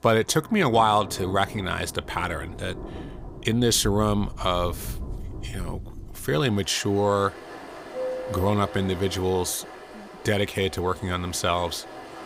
but it took me a while to recognize the pattern that in this room of, you know, fairly mature, grown up individuals dedicated to working on themselves,